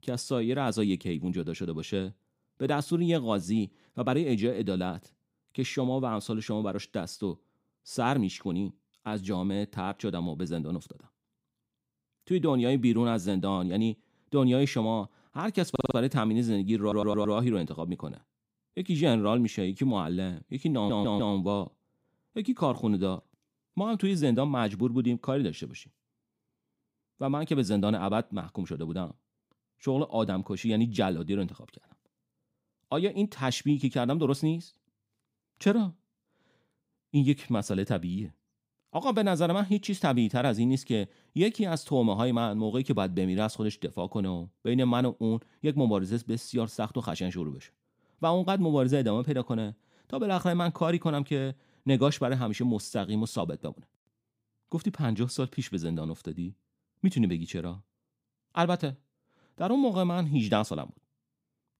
که از سایر اعضای کیوون جدا شده باشه به دستور یه قاضی و برای اجرا عدالت که شما و امثال شما براش دست و سر میشکنی از جامعه ترد شدم و به زندان افتادم توی دنیای بیرون از زندان یعنی دنیای شما هر کس برای تامین زندگی راهی رو انتخاب میکنه یکی ژنرال میشه یکی معلم یکی نانوا یکی کارخونه دار ما هم توی زندان مجبور بودیم کاری داشته باشیم و من که به زندان ابد محکوم شده بودم شغل آدم کشی یعنی جلادی رو انتخاب کردم آیا این تشبیهی که کردم درست نیست؟ چرا؟ این یک مسئله طبیعیه آقا به نظر من هیچ چیز طبیعی تر از این نیست که یکی از تومه های من موقعی که باید بمیره از خودش دفاع کنه و بین من و اون یک مبارزه بسیار سخت و خشن شروع بشه و اونقدر مبارزه ادامه پیدا کنه تا بالاخره من کاری کنم که نگاش برای همیشه مستقیم و ثابت بمونه گفتی پنجاه سال پیش به زندان افتادی میتونی بگی چرا البته در اون موقع من 18 سالم بود.